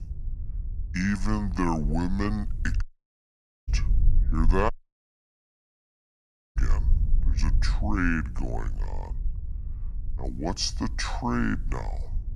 even their women exchanged." Hear that? again. There's a trade going on. Now, what's the trade? Now,